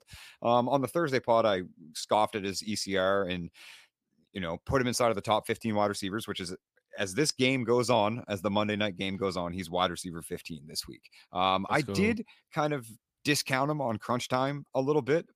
Um on the Thursday pod I scoffed at his ECR and you know put him inside of the top 15 wide receivers, which is as this game goes on, as the Monday night game goes on, he's wide receiver 15 this week. Um That's I cool. did kind of discount him on crunch time a little bit.